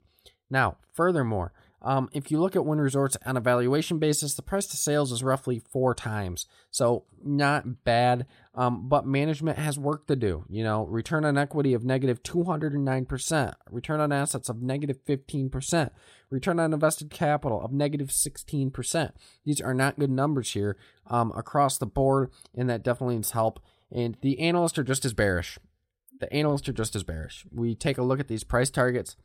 Now, furthermore, um, if you look at wind resorts on a valuation basis the price to sales is roughly four times so not bad um, but management has work to do you know return on equity of negative 209% return on assets of negative 15% return on invested capital of negative 16% these are not good numbers here um, across the board and that definitely needs help and the analysts are just as bearish the analysts are just as bearish we take a look at these price targets